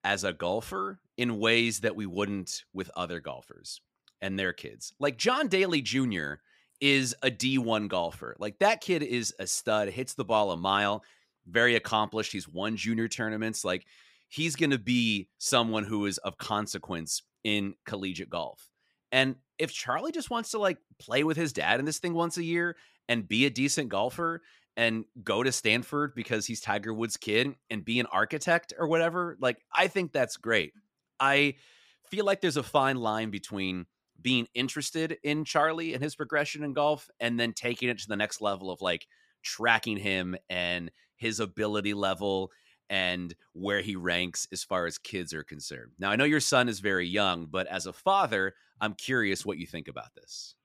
as a golfer in ways that we wouldn't with other golfers and their kids. Like John Daly Jr. is a D1 golfer. Like that kid is a stud, hits the ball a mile, very accomplished. He's won junior tournaments. Like, He's gonna be someone who is of consequence in collegiate golf. And if Charlie just wants to like play with his dad in this thing once a year and be a decent golfer and go to Stanford because he's Tiger Woods kid and be an architect or whatever, like I think that's great. I feel like there's a fine line between being interested in Charlie and his progression in golf and then taking it to the next level of like tracking him and his ability level. And where he ranks as far as kids are concerned. Now I know your son is very young, but as a father, I'm curious what you think about this.